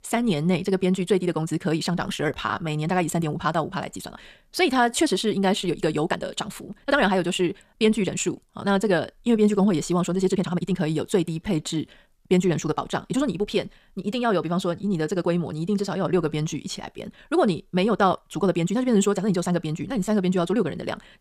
三年内，这个编剧最低的工资可以上涨十二趴，每年大概以三点五趴到五趴来计算了。所以它确实是应该是有一个有感的涨幅。那当然还有就是编剧人数啊，那这个因为编剧工会也希望说，这些制片厂他们一定可以有最低配置编剧人数的保障。也就是说，你一部片。你一定要有，比方说，以你的这个规模，你一定至少要有六个编剧一起来编。如果你没有到足够的编剧，那就变成说，假设你只有三个编剧，那你三个编剧要做六个人的量